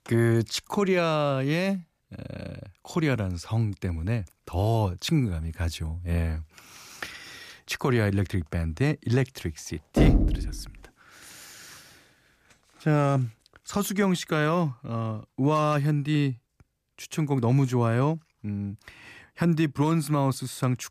그 치코리아의 에, 코리아라는 성 때문에 더 친근감이 가죠. 예, 치코리아 일렉트릭 밴드의 일렉트릭 시티 들으셨습니다. 자 서수경씨가요. 어, 우와 현디 추천곡 너무 좋아요. 음, 현디 브론즈 마우스 수상